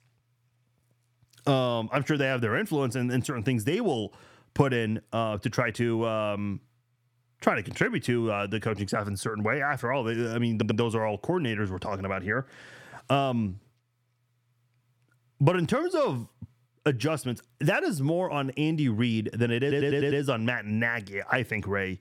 Um, I'm sure they have their influence and in, in certain things they will put in uh, to try to um, try to contribute to uh, the coaching staff in a certain way. After all, they, I mean those are all coordinators we're talking about here. Um, but in terms of Adjustments that is more on Andy Reed than it is on Matt Nagy, I think, Ray. Uh,